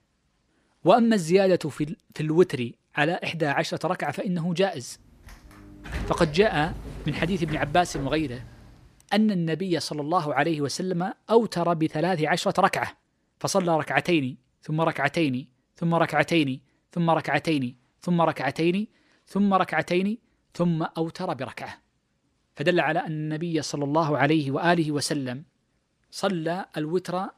وأما الزيادة في الوتر على إحدى عشرة ركعة فإنه جائز فقد جاء من حديث ابن عباس وغيره أن النبي صلى الله عليه وسلم أوتر بثلاث عشرة ركعة فصلى ركعتين ثم ركعتين ثم ركعتين ثم ركعتين ثم ركعتين ثم ركعتين ثم, ثم أوتر بركعة فدل على أن النبي صلى الله عليه وآله وسلم صلى الوتر